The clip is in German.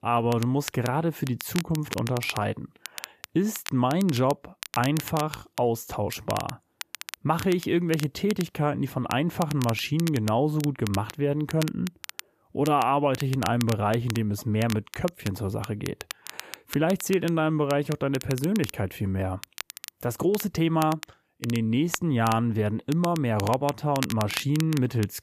aber du musst gerade für die Zukunft unterscheiden. Ist mein Job einfach austauschbar? Mache ich irgendwelche Tätigkeiten, die von einfachen Maschinen genauso gut gemacht werden könnten? Oder arbeite ich in einem Bereich, in dem es mehr mit Köpfchen zur Sache geht? Vielleicht zählt in deinem Bereich auch deine Persönlichkeit viel mehr. Das große Thema in den nächsten Jahren werden immer mehr Roboter und Maschinen mittels